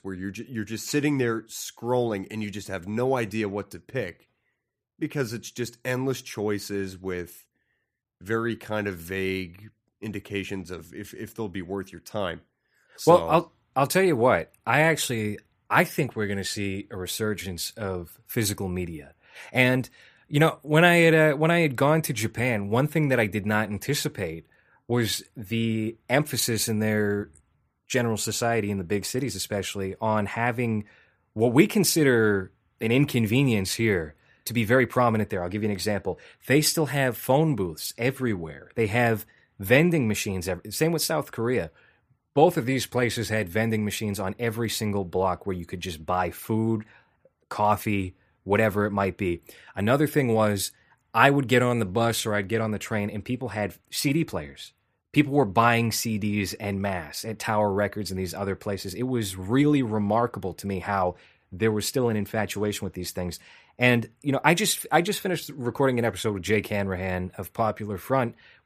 where you're, ju- you're just sitting there scrolling and you just have no idea what to pick because it's just endless choices with very kind of vague indications of if, if they'll be worth your time. So, well, I'll, I'll tell you what, I actually, I think we're going to see a resurgence of physical media. And, you know, when I had, uh, when I had gone to Japan, one thing that I did not anticipate was the emphasis in their general society, in the big cities especially, on having what we consider an inconvenience here to be very prominent there? I'll give you an example. They still have phone booths everywhere, they have vending machines. Same with South Korea. Both of these places had vending machines on every single block where you could just buy food, coffee, whatever it might be. Another thing was I would get on the bus or I'd get on the train and people had CD players. People were buying CDs and mass at Tower Records and these other places. It was really remarkable to me how there was still an infatuation with these things. And you know, I just I just finished recording an episode with Jake Hanrahan of Popular Front,